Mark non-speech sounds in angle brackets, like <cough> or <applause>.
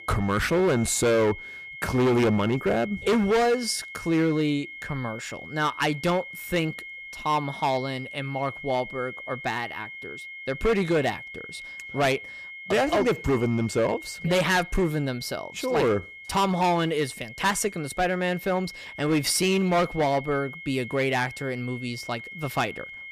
commercial and so clearly a money grab? It was clearly commercial. Now I don't think Tom Holland and Mark Wahlberg are bad actors; they're pretty good actors, right? <laughs> They yeah, think okay. they've proven themselves. They have proven themselves. Sure. Like, Tom Holland is fantastic in the Spider-Man films, and we've seen Mark Wahlberg be a great actor in movies like The Fighter,